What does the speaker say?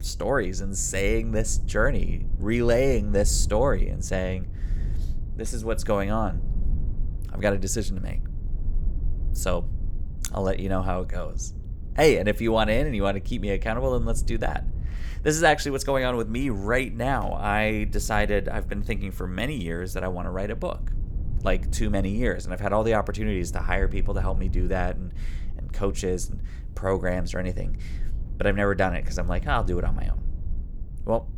stories and saying this journey, relaying this story and saying this is what's going on. I've got a decision to make. So, I'll let you know how it goes. Hey, and if you want in and you want to keep me accountable, then let's do that. This is actually what's going on with me right now. I decided I've been thinking for many years that I want to write a book. Like too many years. And I've had all the opportunities to hire people to help me do that and and coaches and programs or anything. But I've never done it because I'm like, oh, I'll do it on my own. Well,